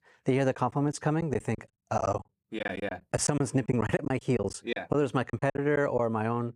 they hear the compliments coming, they think, "Uh oh, yeah, yeah, as someone's nipping right at my heels." Yeah, whether it's my competitor or my own